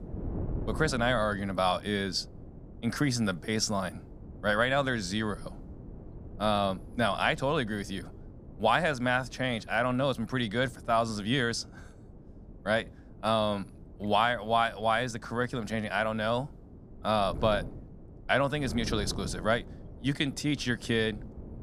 What Chris and I are arguing about is increasing the baseline, right? Right now, there's zero. Um, now I totally agree with you why has math changed i don't know it's been pretty good for thousands of years right um, why, why, why is the curriculum changing i don't know uh, but i don't think it's mutually exclusive right you can teach your kid